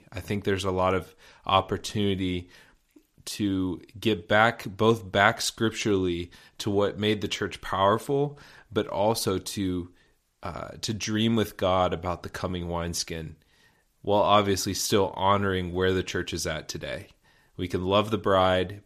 I think there's a lot of opportunity. To get back both back scripturally to what made the church powerful, but also to uh, to dream with God about the coming wineskin, while obviously still honoring where the church is at today. We can love the bride,